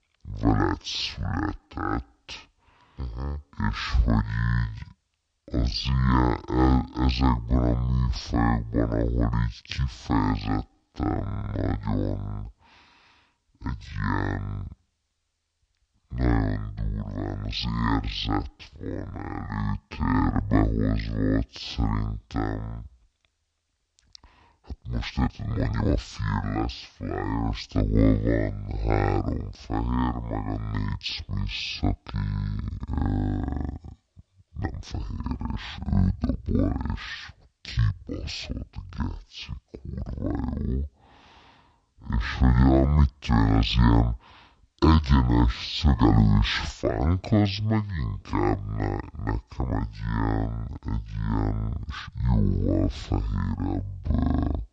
veled született, uh-huh. és hogy így az ilyen, ezekben a műfajokban, ahol így kifejezetten nagyon egy ilyen, nagyon durván az érzet van előtérbe hozva, ott szerintem Hát most érted, mondjam, a Fearless flyers ahol van három fehér, meg a négy Smith, aki nem fehér, és ő dobol, és kibaszott geci kurva jó. És hogy a mit tűn, az ilyen egyenes, szögelős funk, az meg inkább ne- nekem egy ilyen, egy ilyen jóval fehérebb ö,